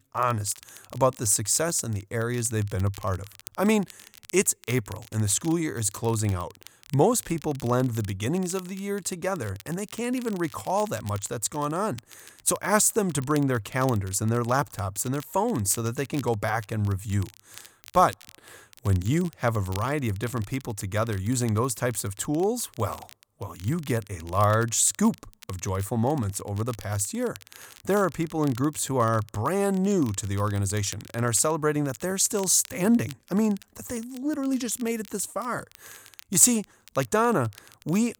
honest about the success and the areas they've been a part of i mean it's April and the school year is closing out. Most people blend the beginnings of the year together and they can't even recall that much that's gone on. So ask them to bring their calendars and their laptops and their phones so that they can go back and review. But when you have a variety of different people together using those types of tools, well, well you get a large scoop of joyful moments over the past year. There are people in groups who are brand new to the organization and are celebrating that they're still standing. I mean, that they literally just made it this far. You see, like Donna, we